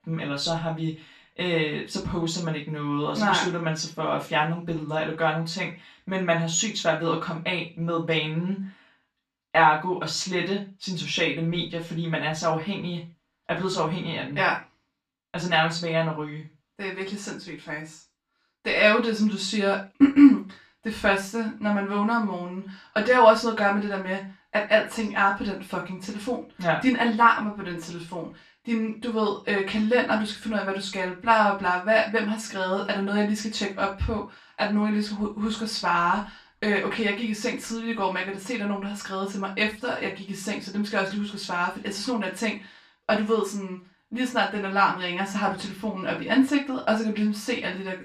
eller så har vi Øh, så poster man ikke noget, og så Nej. beslutter man sig for at fjerne nogle billeder eller gøre nogle ting. Men man har sygt svært ved at komme af med banen, ergo at gå og slette sine sociale medier, fordi man er så afhængig, er blevet så afhængig af den. Ja. Altså nærmest værre end at ryge. Det er virkelig sindssygt, faktisk. Det er jo det, som du siger, det første, når man vågner om morgenen. Og det har jo også noget at gøre med det der med, at alting er på den fucking telefon. Ja. Din alarm er på den telefon. Din, du ved, øh, kalender, du skal finde ud af, hvad du skal, bla bla hvad, hvem har skrevet? Er der noget, jeg lige skal tjekke op på? Er der nogen, jeg lige skal huske at svare? Øh, okay, jeg gik i seng tidligt i går, men jeg kan da se, at der er nogen, der har skrevet til mig efter, jeg gik i seng, så dem skal jeg også lige huske at svare. For, altså sådan nogle der ting. Og du ved sådan, lige snart den alarm ringer, så har du telefonen op i ansigtet, og så kan du ligesom se alle de der